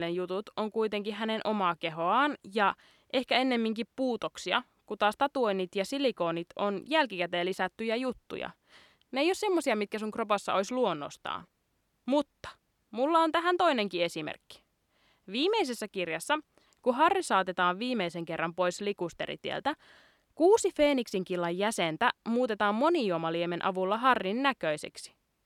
jutut on kuitenkin hänen omaa kehoaan ja ehkä ennemminkin puutoksia, kun taas tatuoinnit ja silikoonit on jälkikäteen lisättyjä juttuja, ne ei ole semmosia, mitkä sun kropassa olisi luonnostaa. Mutta mulla on tähän toinenkin esimerkki. Viimeisessä kirjassa, kun Harri saatetaan viimeisen kerran pois likusteritieltä, kuusi Phoenixin jäsentä muutetaan monijuomaliemen avulla Harrin näköiseksi.